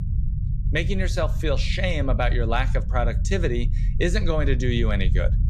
Making yourself feel shame about your lack of productivity isn't going to do you any good.